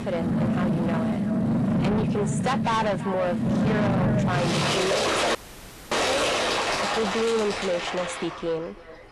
in how you know it. And you can step out of more of the hero trying to prove something if you're doing informational speaking